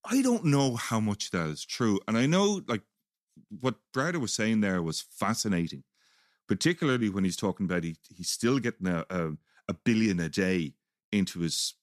i don't know how much that is true and i know like what Browder was saying there was fascinating particularly when he's talking about he, he's still getting a, a, a billion a day into his